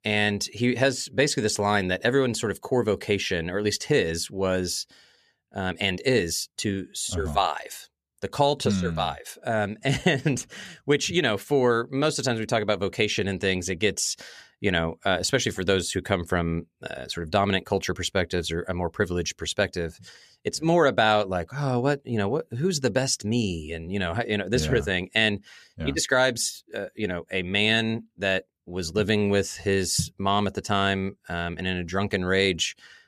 and he has basically this line that everyone's sort of core vocation, or at least his, was um, and is to survive. Uh-huh. The call to survive, mm. um, and which you know, for most of the times we talk about vocation and things, it gets you know, uh, especially for those who come from uh, sort of dominant culture perspectives or a more privileged perspective, it's more about like, oh, what you know, what who's the best me, and you know, you know, this yeah. sort of thing. And yeah. he describes uh, you know, a man that was living with his mom at the time, um, and in a drunken rage,